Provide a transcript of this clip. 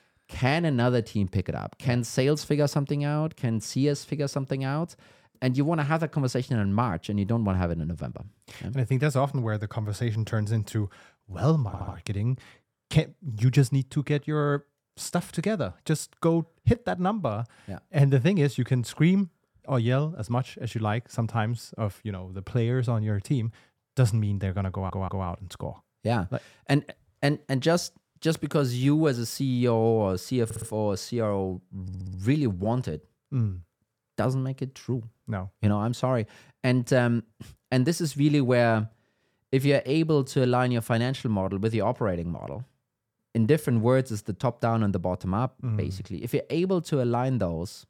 Can another team pick it up? Can sales figure something out? Can CS figure something out? And you wanna have that conversation in March and you don't want to have it in November. Yeah. And I think that's often where the conversation turns into well, marketing, can you just need to get your Stuff together. Just go hit that number. Yeah. And the thing is, you can scream or yell as much as you like. Sometimes, of you know, the players on your team doesn't mean they're gonna go out and score. Yeah. Like, and and and just just because you as a CEO or a CFO or CRO really want it mm. doesn't make it true. No. You know. I'm sorry. And um, and this is really where if you're able to align your financial model with the operating model in different words is the top down and the bottom up mm-hmm. basically if you're able to align those